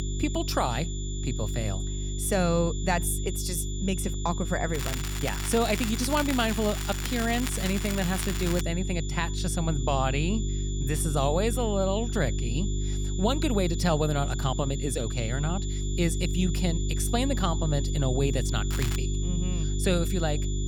people try, people fail so that's it's just makes it awkward for everyone yeah so i think you just want to be mindful of appearance anything that has to do with anything attached to someone's body this is always a little tricky one good way to tell whether or not a compliment is okay or not is if you can explain the compliment in a way that's not creepy mm-hmm. so if you're like